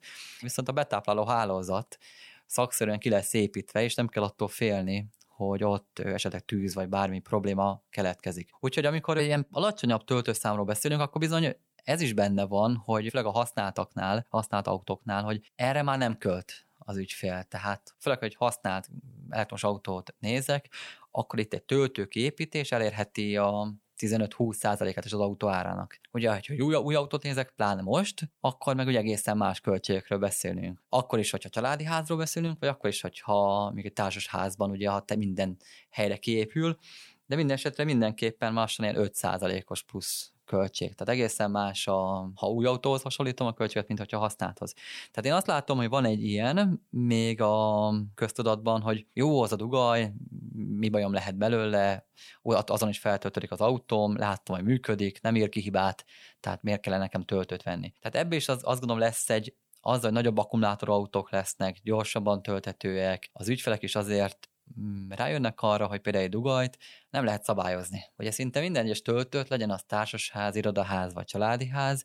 Viszont a betápláló hálózat, szakszerűen ki lesz építve, és nem kell attól félni, hogy ott esetleg tűz vagy bármi probléma keletkezik. Úgyhogy amikor ilyen alacsonyabb töltőszámról beszélünk, akkor bizony ez is benne van, hogy főleg a használtaknál, használt autóknál, hogy erre már nem költ az ügyfél. Tehát főleg, hogy használt elektromos autót nézek, akkor itt egy töltőképítés elérheti a 15-20 es az autó árának. Ugye, hogy új, új autót nézek, pláne most, akkor meg ugye egészen más költségekről beszélünk. Akkor is, hogyha családi házról beszélünk, vagy akkor is, hogyha még egy társas házban, ugye, ha te minden helyre kiépül, de minden esetre mindenképpen másnál 5 százalékos plusz költség. Tehát egészen más, a, ha új autóhoz hasonlítom a költséget, mint ha használthoz. Tehát én azt látom, hogy van egy ilyen még a köztudatban, hogy jó az a dugaj, mi bajom lehet belőle, azon is feltöltődik az autóm, látom, hogy működik, nem ír ki hibát, tehát miért kellene nekem töltőt venni. Tehát ebből is az, azt gondolom lesz egy, az, hogy nagyobb akkumulátorautók lesznek, gyorsabban tölthetőek, az ügyfelek is azért rájönnek arra, hogy például egy dugajt nem lehet szabályozni. Ugye szinte minden egyes töltőt, legyen az társasház, irodaház vagy családi ház,